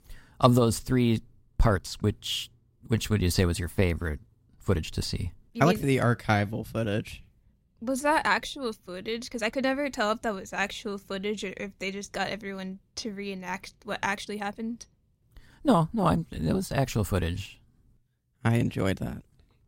Of those three parts, which which would you say was your favorite footage to see? Mean, I like the archival footage. Was that actual footage? Because I could never tell if that was actual footage or if they just got everyone to reenact what actually happened. No, no, I it was actual footage. I enjoyed that.